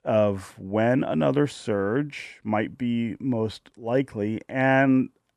of when another surge might be most likely and